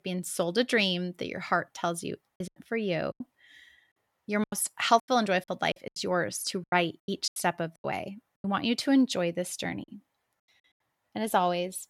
being sold a dream that your heart tells you isn't for you, your most healthful and joyful life is yours to write each step of the way. We want you to enjoy this journey. And as always,